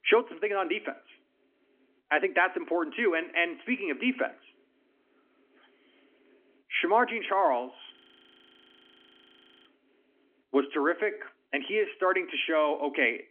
showed some things on defense. I think that's important too. And and speaking of defense, Shamar Jean Charles was terrific, and he is starting to show: okay,